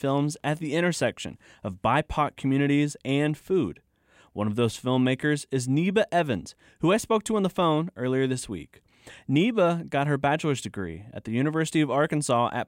at the intersection of BIPOC communities and food. One of those filmmakers is Neba Evans, who I spoke to on the phone earlier this week. Neba got her bachelor's degree at the University of Arkansas at